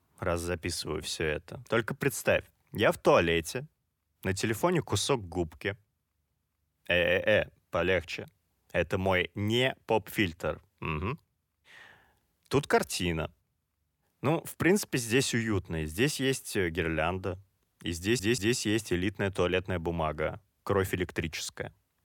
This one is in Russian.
раз записываю все это. Только представь, я в туалете, на телефоне кусок губки. Э-э-э, полегче. Это мой не поп-фильтр. Угу. Тут картина. Ну, в принципе, здесь уютно. И здесь есть гирлянда, и здесь есть элитная туалетная бумага, кровь электрическая.